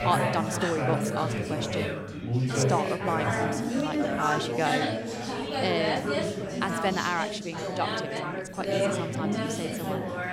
done a story box ask a question start replying to them so you can like reply as you go um. And spend that hour actually being productive. So I think it's quite easy sometimes if you say to someone,